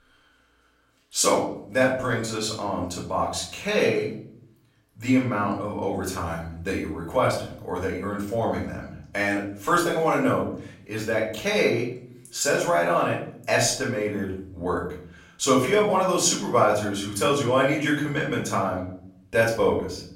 So that brings us on to box K, the amount of overtime that you're requesting or that you're informing them. And first thing I want to note is that K says right on it, estimated work. So, if you have one of those supervisors who tells you, Oh, I need your commitment time, that's bogus.